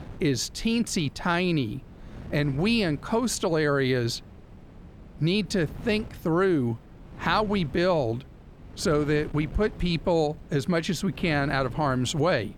is teensy tiny, and we in coastal areas need to think through how we build so that we put people as much as we can out of harm's way.